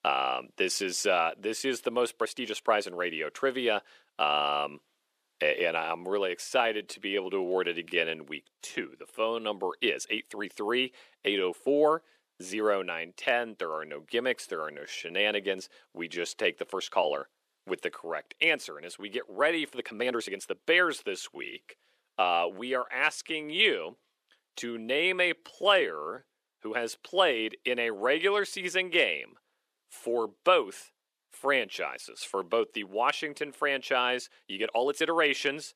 Um, this is uh, this is the most prestigious prize in radio trivia, um, and I'm really excited to be able to award it again in week two. The phone number is 833 eight three three eight zero four. 0910. There are no gimmicks. There are no shenanigans. We just take the first caller with the correct answer. And as we get ready for the commanders against the Bears this week, uh, we are asking you to name a player who has played in a regular season game for both franchises. For both the Washington franchise, you get all its iterations.